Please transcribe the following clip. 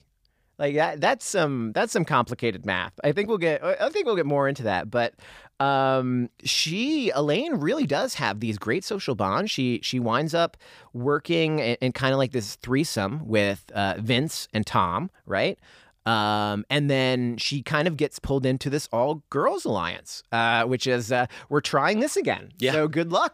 like that—that's some—that's some complicated math. I think we'll get—I think we'll get more into that. But um she, Elaine, really does have these great social bonds. She she winds up working in, in kind of like this threesome with uh, Vince and Tom, right? Um and then she kind of gets pulled into this all girls alliance, uh, which is uh, we're trying this again. Yeah. So good luck.